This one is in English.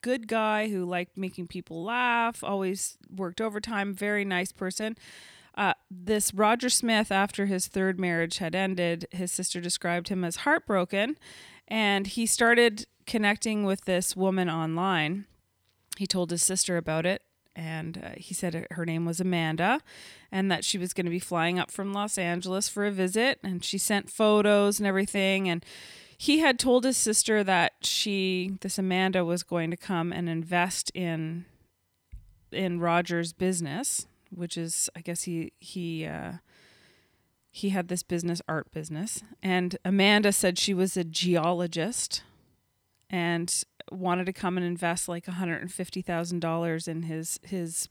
good guy who liked making people laugh, always worked overtime, very nice person. Uh, this Roger Smith, after his third marriage had ended, his sister described him as heartbroken. And he started connecting with this woman online. He told his sister about it. And uh, he said her name was Amanda, and that she was going to be flying up from Los Angeles for a visit. And she sent photos and everything. And he had told his sister that she, this Amanda, was going to come and invest in in Roger's business, which is, I guess, he he uh, he had this business, art business. And Amanda said she was a geologist, and wanted to come and invest like $150,000 in his his